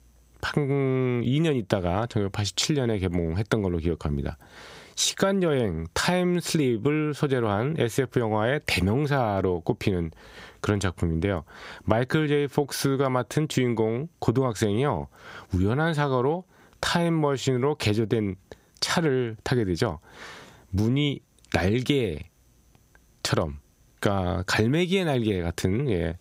2년 있다가 1987년에 개봉했던 걸로 기억합니다. 시간 여행, 타임슬립을 소재로 한 SF 영화의 대명사로 꼽히는 그런 작품인데요. 마이클 제이 폭스가 맡은 주인공 고등학생이요 우연한 사고로 타임머신으로 개조된 차를 타게 되죠. 무늬 날개처럼, 그러니까 갈매기의 날개 같은 예,